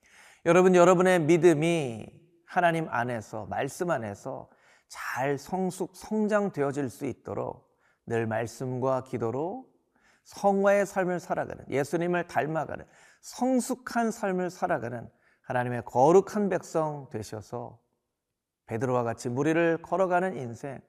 여러분, 여러분의 믿음이 하나님 안에서, 말씀 안에서 잘 성숙, 성장되어질 수 있도록 늘 말씀과 기도로 성화의 삶을 살아가는, 예수님을 닮아가는, 성숙한 삶을 살아가는 하나님의 거룩한 백성 되셔서 베드로와 같이 무리를 걸어가는 인생,